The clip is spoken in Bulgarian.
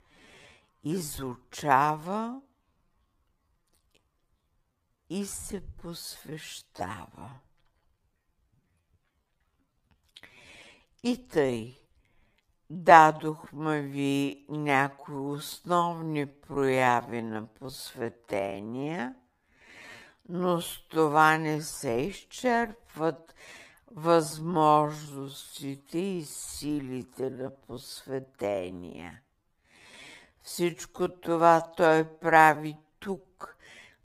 изучава и се посвещава. И тъй, дадохме ви някои основни прояви на посветения, но с това не се изчерпват възможностите и силите на посветения. Всичко това той прави тук